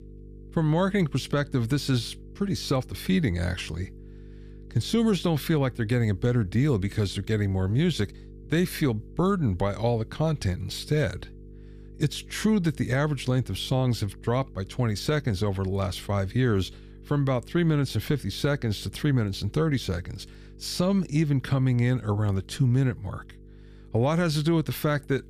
From a marketing perspective, this is pretty self defeating, actually. Consumers don't feel like they're getting a better deal because they're getting more music, they feel burdened by all the content instead. It's true that the average length of songs have dropped by 20 seconds over the last 5 years, from about 3 minutes and 50 seconds to 3 minutes and 30 seconds, some even coming in around the 2 minute mark. A lot has to do with the fact that